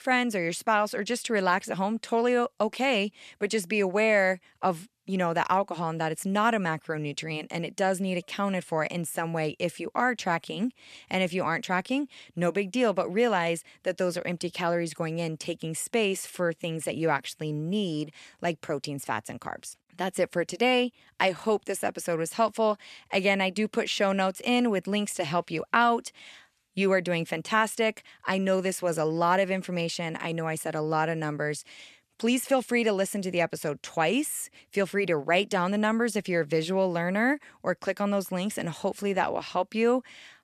friends or your spouse or just to relax at home totally okay, but just be aware of. You know, the alcohol and that it's not a macronutrient and it does need accounted for in some way if you are tracking. And if you aren't tracking, no big deal, but realize that those are empty calories going in, taking space for things that you actually need, like proteins, fats, and carbs. That's it for today. I hope this episode was helpful. Again, I do put show notes in with links to help you out. You are doing fantastic. I know this was a lot of information, I know I said a lot of numbers. Please feel free to listen to the episode twice. Feel free to write down the numbers if you're a visual learner or click on those links, and hopefully that will help you.